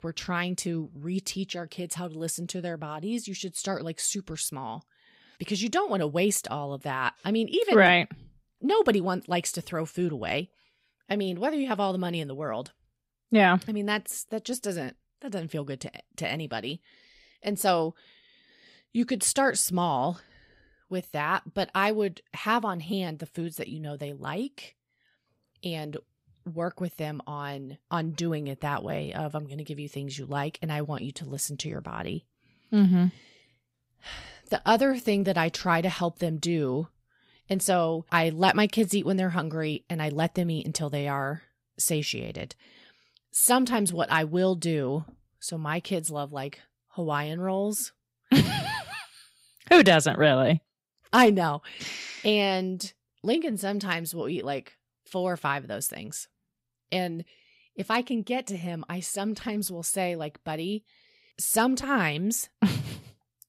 we're trying to reteach our kids how to listen to their bodies you should start like super small because you don't want to waste all of that i mean even right th- nobody wants likes to throw food away i mean whether you have all the money in the world yeah i mean that's that just doesn't that doesn't feel good to to anybody and so you could start small with that but i would have on hand the foods that you know they like and work with them on, on doing it that way of i'm going to give you things you like and i want you to listen to your body mm-hmm. the other thing that i try to help them do and so i let my kids eat when they're hungry and i let them eat until they are satiated sometimes what i will do so my kids love like hawaiian rolls who doesn't really i know and lincoln sometimes will eat like four or five of those things and if I can get to him, I sometimes will say, like, buddy, sometimes